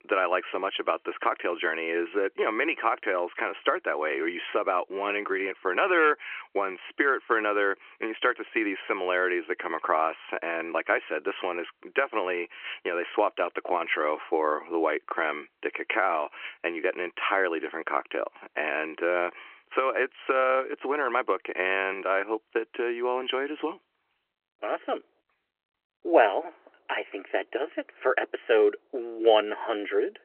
that I like so much about this cocktail journey is that, you know, many cocktails kind of start that way, where you sub out one ingredient for another, one spirit for another, and you start to see these similarities that come across. And like I said, this one is definitely, you know, they swapped out the Cointreau for the White Creme de Cacao, and you get an entirely different cocktail. And uh, so it's, uh, it's a winner in my book, and I hope that uh, you all enjoy it as well. Awesome. Well... I think that does it for episode 100